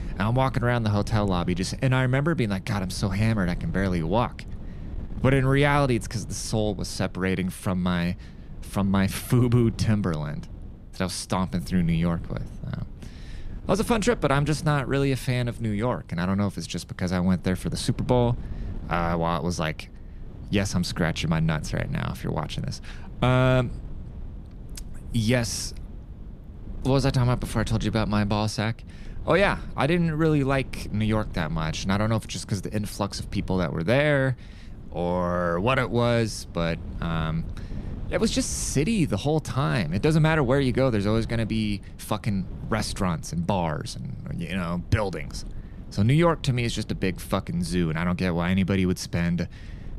and i 'm walking around the hotel lobby just and I remember being like god i 'm so hammered I can barely walk, but in reality it 's because the soul was separating from my from my fubu Timberland that I was stomping through New York with um, That was a fun trip, but i 'm just not really a fan of new York, and i don 't know if it's just because I went there for the Super Bowl uh, while it was like yes i'm scratching my nuts right now if you're watching this um Yes. What was I talking about before I told you about my ball sack? Oh, yeah. I didn't really like New York that much. And I don't know if it's just because of the influx of people that were there or what it was, but um, it was just city the whole time. It doesn't matter where you go, there's always going to be fucking restaurants and bars and, you know, buildings. So New York to me is just a big fucking zoo. And I don't get why anybody would spend